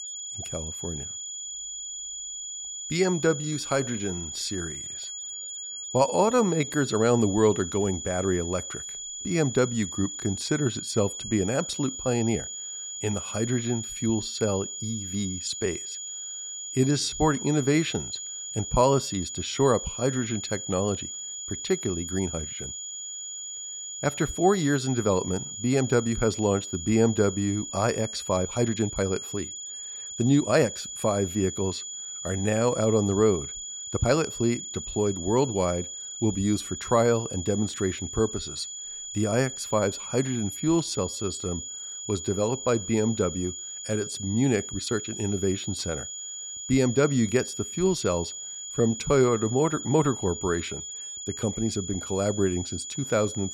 in California. BMW's Hydrogen Series. While automakers around the world are going battery electric, BMW Group considers itself to be an absolute pioneer in the hydrogen fuel cell EV space. It is supporting innovations and policies to shore up hydrogen technology, particularly green hydrogen. After four years in development, BMW has launched the BMW iX5 hydrogen pilot fleet. The new iX5 vehicles are now out on the road. The pilot fleet, deployed worldwide, will be used for trial and demonstration purposes. The iX5's hydrogen fuel cell system was developed by BMW at its Munich Research and Innovation Center. BMW gets the fuel cells from Toyota Motor, Motor Corporation. The companies have been collaborating since